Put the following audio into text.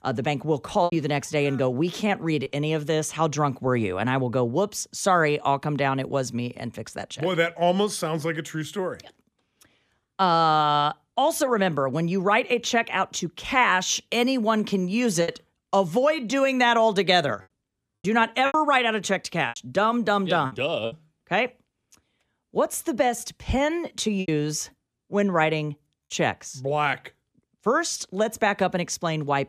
uh, the bank will call you the next day and go, We can't read any of this. How drunk were you? And I will go, Whoops, sorry, I'll come down. It was me and fix that check. Boy, that almost sounds like a true story. Yeah. Uh, also, remember when you write a check out to cash, anyone can use it. Avoid doing that altogether. Do not ever write out a check to cash. Dumb, dumb, yeah, dumb. Duh. Okay. What's the best pen to use when writing checks? Black. First, let's back up and explain why